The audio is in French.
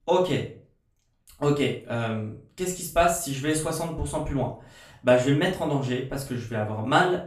ok, ok, euh, qu'est-ce qui se passe si je vais 60% plus loin bah, Je vais mettre en danger parce que je vais avoir mal.